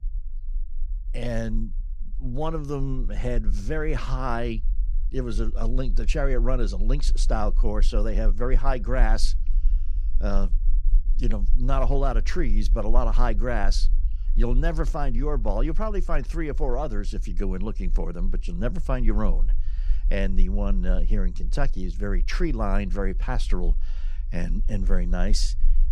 And one of them had very high. It was a, a link. The Chariot Run is a links style course, so they have very high grass. Uh, you know, not a whole lot of trees, but a lot of high grass you'll never find your ball you'll probably find three or four others if you go in looking for them but you'll never find your own and the one uh, here in kentucky is very tree lined very pastoral and and very nice